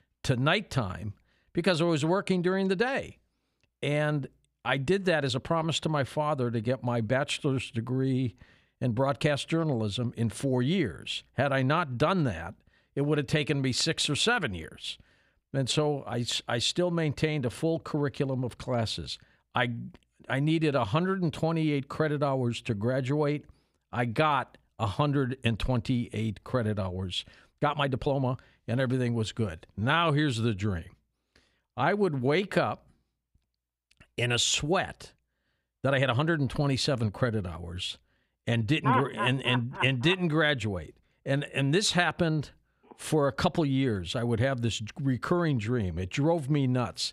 to nighttime because I was working during the day. And I did that as a promise to my father to get my bachelor's degree in broadcast journalism in four years. Had I not done that, it would have taken me six or seven years. And so I, I still maintained a full curriculum of classes. I, I needed 128 credit hours to graduate. I got 128 credit hours, got my diploma, and everything was good. Now, here's the dream I would wake up. In a sweat that I had 127 credit hours and didn't gra- and, and, and didn't graduate. And, and this happened for a couple years. I would have this recurring dream. It drove me nuts.